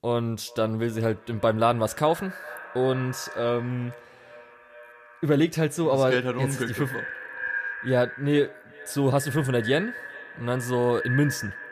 und dann will sie halt beim Laden was kaufen und ähm, überlegt halt so aber ja, nee, so, hast du 500 Yen? Und dann so, in Münzen.